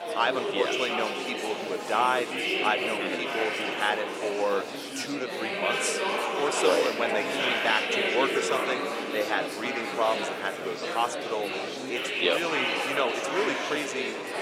I've unfortunately yeah. known people who have died. I've known mm-hmm. people who had it for 2 to 3 months or so right. and when they came back to work or something they had breathing problems and had to go to the hospital it's yep. really you know it's really crazy